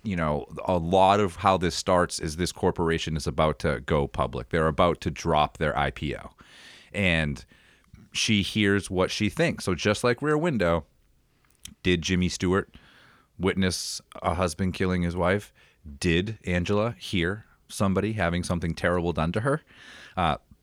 you know, a lot of how this starts is this corporation is about to go public. They're about to drop their IPO and she hears what she thinks. So just like Rear Window, did Jimmy Stewart witness a husband killing his wife? Did Angela hear? Somebody having something terrible done to her. Uh,